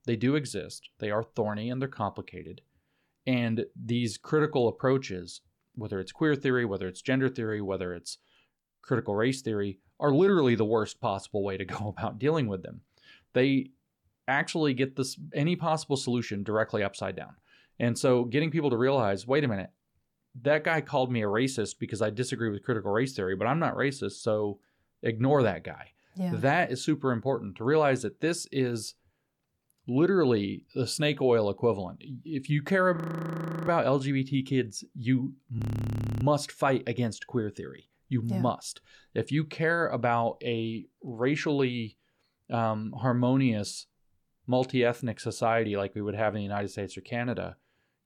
they do exist. They are thorny and they're complicated. And these critical approaches, whether it's queer theory, whether it's gender theory, whether it's critical race theory, are literally the worst possible way to go about dealing with them. They actually get this any possible solution directly upside down. And so, getting people to realize, wait a minute, that guy called me a racist because I disagree with critical race theory, but I'm not racist, so ignore that guy. Yeah. That is super important to realize that this is literally the snake oil equivalent. If you care about LGBT kids, you must fight against queer theory. You yeah. must. If you care about a racially um, harmonious, multi ethnic society like we would have in the United States or Canada,